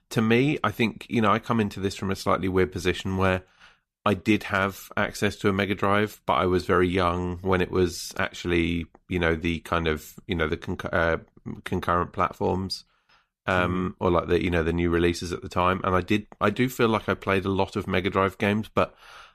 to me, I think you know, I come into this from a slightly weird position where. I did have access to a Mega Drive but I was very young when it was actually you know the kind of you know the con- uh, concurrent platforms um mm-hmm. or like the you know the new releases at the time and I did I do feel like I played a lot of Mega Drive games but